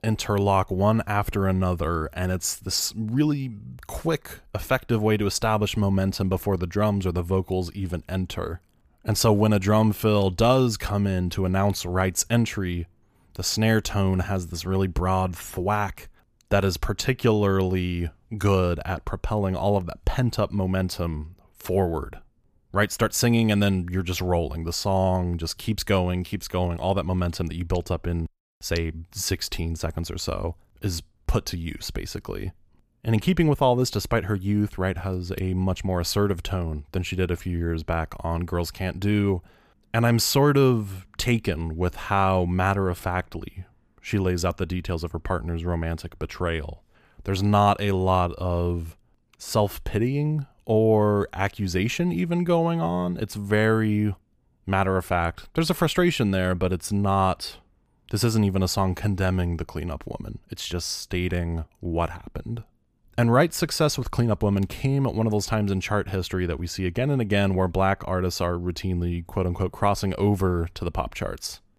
interlock one after another, and it's this really quick, effective way to establish momentum before the drums or the vocals even enter. And so, when a drum fill does come in to announce Wright's entry, the snare tone has this really broad thwack. That is particularly good at propelling all of that pent up momentum forward. Right? Start singing and then you're just rolling. The song just keeps going, keeps going. All that momentum that you built up in, say, 16 seconds or so is put to use, basically. And in keeping with all this, despite her youth, right, has a much more assertive tone than she did a few years back on Girls Can't Do. And I'm sort of taken with how matter of factly. She lays out the details of her partner's romantic betrayal. There's not a lot of self pitying or accusation even going on. It's very matter of fact. There's a frustration there, but it's not. This isn't even a song condemning the Cleanup Woman. It's just stating what happened. And Wright's success with Cleanup Woman came at one of those times in chart history that we see again and again where black artists are routinely, quote unquote, crossing over to the pop charts.